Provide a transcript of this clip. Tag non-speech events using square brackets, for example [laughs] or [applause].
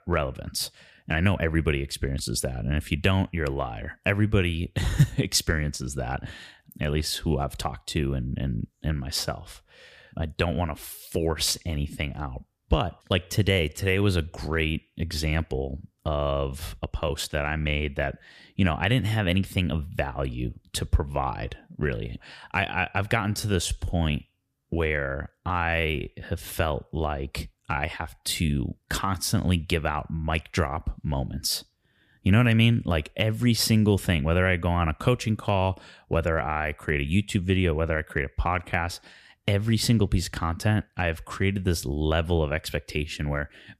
relevance. And I know everybody experiences that. And if you don't, you're a liar. Everybody [laughs] experiences that, at least who I've talked to and, and, and myself. I don't want to force anything out. But like today, today was a great example. Of a post that I made that, you know, I didn't have anything of value to provide, really. I, I, I've gotten to this point where I have felt like I have to constantly give out mic drop moments. You know what I mean? Like every single thing, whether I go on a coaching call, whether I create a YouTube video, whether I create a podcast, every single piece of content, I've created this level of expectation where